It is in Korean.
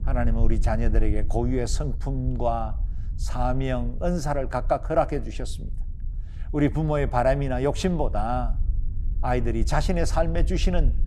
하나님은 우리 자녀들에게 고유의 성품과 사명, 은사를 각각 허락해 주셨습니다. 우리 부모의 바람이나 욕심보다 아이들이 자신의 삶에 주시는